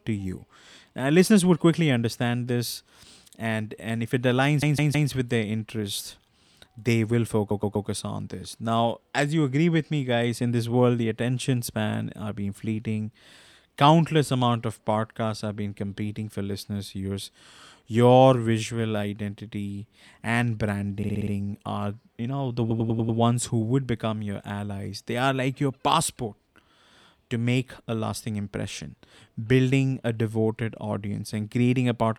to you. Now, uh, listeners would quickly understand this, and and if it aligns with their interests, they will focus on this. Now, as you agree with me, guys, in this world, the attention span are been fleeting. Countless amount of podcasts have been competing for listeners' ears. Your visual identity and branding are, you know, the ones who would become your allies. They are like your passport to make a lasting impression, building a devoted audience and creating a